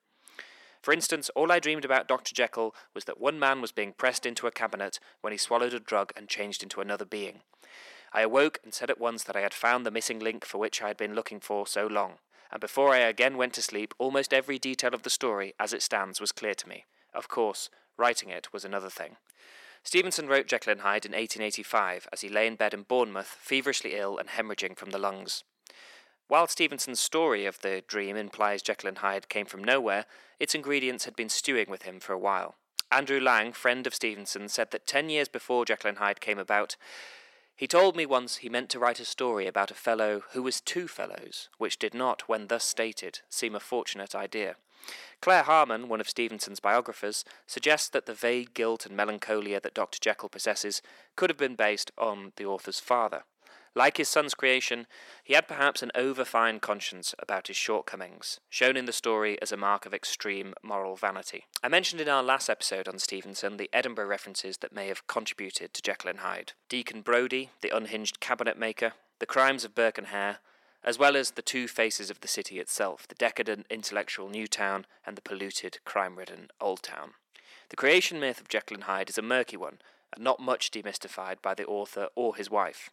For instance, all I dreamed about Dr. Jekyll was that one man was being pressed into a cabinet when he swallowed a drug and changed into another being. I awoke and said at once that I had found the missing link for which I had been looking for so long, and before I again went to sleep, almost every detail of the story as it stands was clear to me. Of course, writing it was another thing. Stevenson wrote Jekyll and Hyde in 1885 as he lay in bed in Bournemouth, feverishly ill and hemorrhaging from the lungs. While Stevenson's story of the dream implies Jekyll and Hyde came from nowhere, its ingredients had been stewing with him for a while. Andrew Lang, friend of Stevenson, said that ten years before Jekyll and Hyde came about, he told me once he meant to write a story about a fellow who was two fellows, which did not, when thus stated, seem a fortunate idea. Claire Harmon, one of Stevenson's biographers, suggests that the vague guilt and melancholia that Dr. Jekyll possesses could have been based on the author's father like his son's creation he had perhaps an overfine conscience about his shortcomings shown in the story as a mark of extreme moral vanity i mentioned in our last episode on stevenson the edinburgh references that may have contributed to jekyll and hyde deacon brodie the unhinged cabinet maker the crimes of burke and hare as well as the two faces of the city itself the decadent intellectual new town and the polluted crime ridden old town the creation myth of jekyll and hyde is a murky one and not much demystified by the author or his wife.